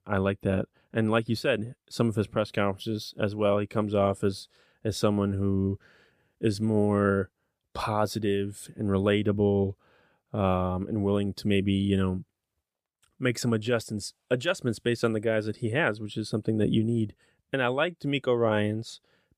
uh, I like that. And like you said, some of his press conferences as well. He comes off as as someone who is more positive and relatable um, and willing to maybe you know. Make some adjustments, adjustments based on the guys that he has, which is something that you need. And I like Domenico Ryan's